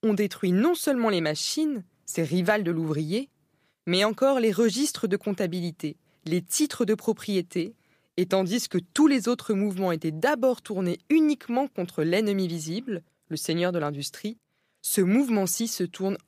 On détruit non seulement les machines, ces rivales de l'ouvrier, mais encore les registres de comptabilité, les titres de propriété, et tandis que tous les autres mouvements étaient d'abord tournés uniquement contre l'ennemi visible, le seigneur de l'industrie, ce mouvement-ci se tourne